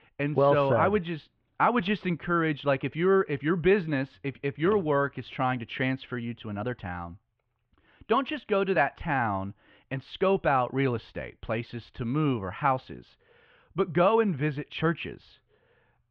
And well so said. I would just I would just encourage like if your if your business if, if your work is trying to transfer you to another town, don't just go to that town and scope out real estate places to move or houses, but go and visit churches.